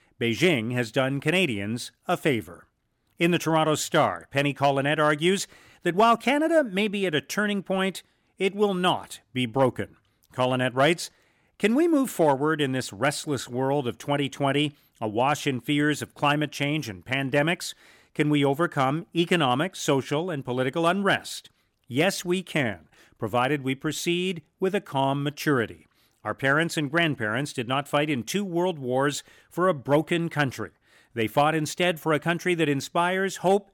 Beijing has done Canadians a favor. In the Toronto Star, Penny Collinet argues that while Canada may be at a turning point, it will not be broken. Colinette writes Can we move forward in this restless world of 2020, awash in fears of climate change and pandemics? Can we overcome economic, social, and political unrest? Yes, we can, provided we proceed with a calm maturity. Our parents and grandparents did not fight in two world wars for a broken country, they fought instead for a country that inspires hope